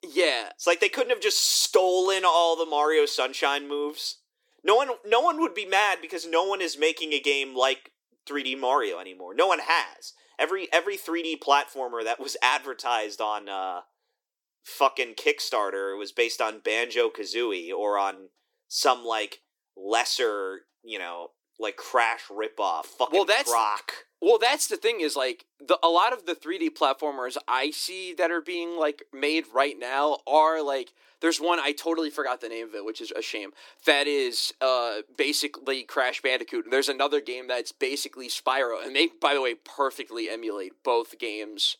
Yeah. It's like they couldn't have just stolen all the Mario Sunshine moves. No one, no one would be mad because no one is making a game like 3D Mario anymore. No one has every every 3D platformer that was advertised on uh, fucking Kickstarter was based on Banjo Kazooie or on some like lesser, you know, like Crash ripoff. Fucking well, rock. Well, that's the thing is like the, a lot of the 3D platformers I see that are being like made right now are like. There's one I totally forgot the name of it, which is a shame. That is, uh, basically Crash Bandicoot. And there's another game that's basically Spyro, and they, by the way, perfectly emulate both games,